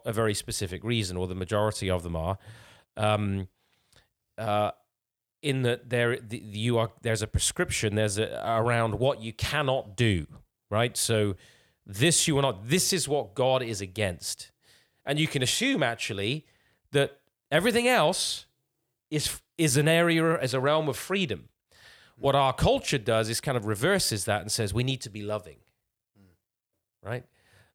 a very specific reason or the majority of them are um, uh, in that the, you are there's a prescription there's a, around what you cannot do right so this you are not this is what God is against and you can assume actually that everything else is is an area is a realm of freedom. What our culture does is kind of reverses that and says we need to be loving, mm-hmm. right?